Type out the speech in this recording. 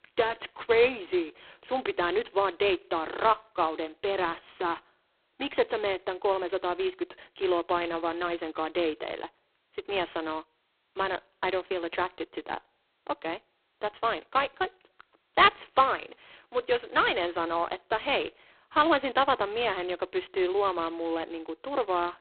that's crazy. Sun pitää nyt vaan deittaa rakkauden perässä. Miks et sä meet tämän 350 kiloa painavan naisen kanssa deiteille? Sitten mies sanoo, I don't feel attracted to that. Okei, okay, that's fine. Ka- ka- that's fine. Mutta jos nainen sanoo, että hei, Haluaisin tavata miehen, joka pystyy luomaan mulle niin kuin, turvaa,